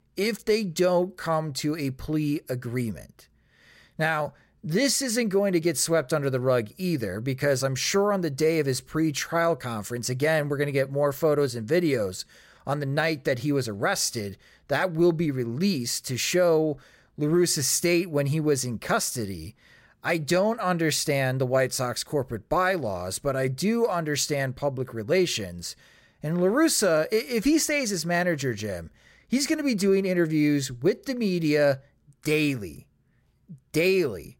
if they don't come to a plea agreement. Now, this isn't going to get swept under the rug either, because I'm sure on the day of his pre trial conference, again, we're going to get more photos and videos on the night that he was arrested that will be released to show. LaRussa state when he was in custody. I don't understand the White Sox corporate bylaws, but I do understand public relations. And LaRussa, if he stays as manager, Jim, he's going to be doing interviews with the media daily. Daily.